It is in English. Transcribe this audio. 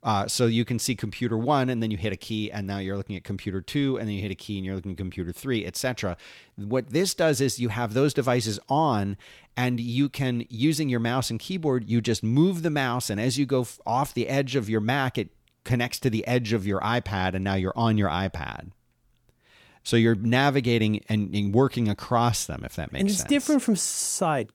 uh, so you can see computer one and then you hit a key and now you're looking at computer two and then you hit a key and you're looking at computer three etc what this does is you have those devices on and you can using your mouse and keyboard you just move the mouse and as you go f- off the edge of your mac it connects to the edge of your ipad and now you're on your ipad so you're navigating and, and working across them if that makes sense. and it's sense. different from